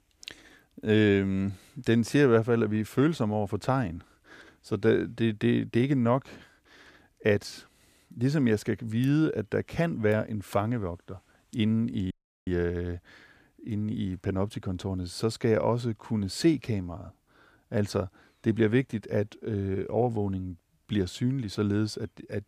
den siger i hvert fald, at vi er følsomme over for tegn. Så det, det, det, det er ikke nok, at ligesom jeg skal vide, at der kan være en fangevogter inde i. Øh, inde i panoptikontorene, så skal jeg også kunne se kameraet. Altså, det bliver vigtigt, at øh, overvågningen bliver synlig, således, at, at